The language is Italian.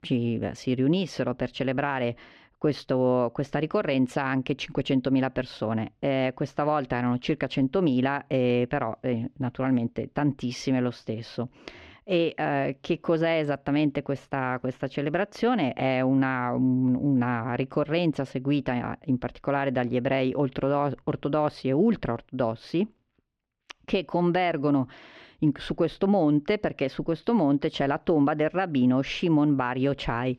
ci, si riunissero per celebrare questo, questa ricorrenza anche 500.000 persone, eh, questa volta erano circa 100.000 eh, però eh, naturalmente tantissime lo stesso e eh, che cos'è esattamente questa, questa celebrazione? È una, un, una ricorrenza seguita in particolare dagli ebrei ortodossi e ultra ortodossi che convergono in, su questo monte perché su questo monte c'è la tomba del rabbino Shimon Bar Yochai